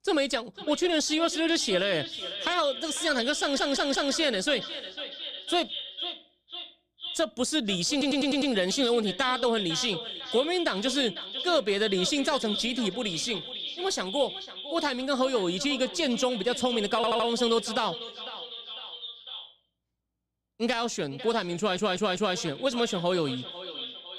。这么一讲，我去年十一月十六就写了、欸，还好这个思想坦克上线了、欸，所以所以这不是理性人性的问题，大家都很理性，国民党就是个别的理性造成集体不理性。有没有想过？郭台铭跟侯友谊，其实一个建中比较聪明的高中生都知道，应该要选郭台铭出来选。为什么要选侯友谊